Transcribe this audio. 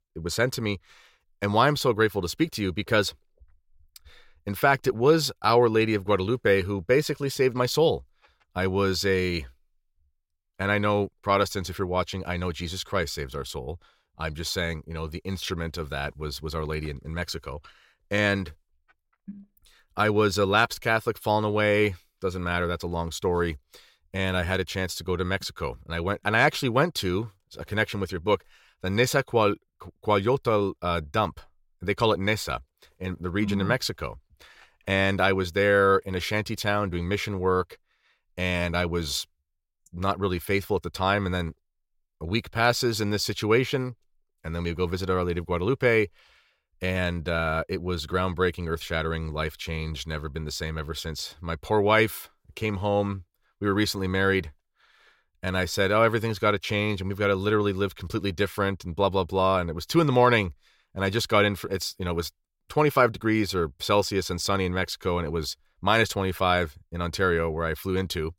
it was sent to me and why i'm so grateful to speak to you because in fact it was our lady of guadalupe who basically saved my soul i was a and i know protestants if you're watching i know jesus christ saves our soul i'm just saying, you know, the instrument of that was was our lady in, in mexico. and i was a lapsed catholic fallen away. doesn't matter. that's a long story. and i had a chance to go to mexico. and i went, and i actually went to it's a connection with your book, the nesa qual uh, dump. they call it nesa in the region mm-hmm. of mexico. and i was there in a shanty town doing mission work. and i was not really faithful at the time. and then a week passes in this situation. And then we go visit Our Lady of Guadalupe. And, uh, it was groundbreaking, earth shattering, life change, never been the same ever since. My poor wife came home. We were recently married. And I said, Oh, everything's got to change. And we've got to literally live completely different and blah, blah, blah. And it was two in the morning. And I just got in for, it's, you know, it was 25 degrees or Celsius and sunny in Mexico. And it was minus 25 in Ontario where I flew into.